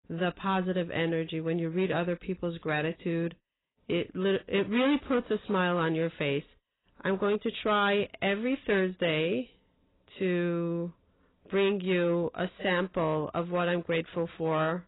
the positive energy when you read other people's gratitude. It, lit- it really puts a smile on your face. I'm going to try every Thursday to bring you a sample of what I'm grateful for